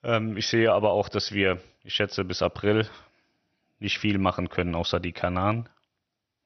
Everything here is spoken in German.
Ich sehe aber auch, dass wir, ich schätze, bis April nicht viel machen können außer die Kanaren.